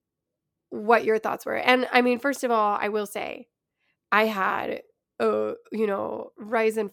what your thoughts were. And I mean, first of all, I will say I had a you know rise and